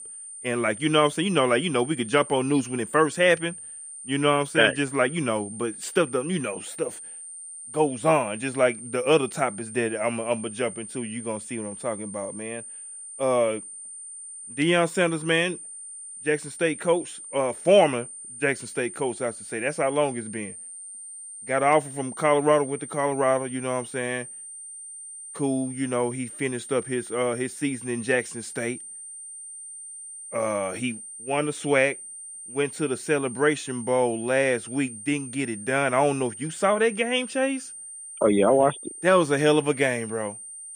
And, like, you know what I'm saying? You know, like, you know, we could jump on news when it first happened. You know what I'm saying? Right. Just like, you know, but stuff, done, you know, stuff goes on. Just like the other topics that I'm, I'm going to jump into. You're going to see what I'm talking about, man. Uh Deion Sanders, man. Jackson State coach, uh former Jackson State coach, I to say. That's how long it's been. Got an offer from Colorado, went to Colorado, you know what I'm saying? cool you know he finished up his uh his season in jackson state uh he won the swag went to the celebration bowl last week didn't get it done i don't know if you saw that game chase oh yeah i watched it that was a hell of a game bro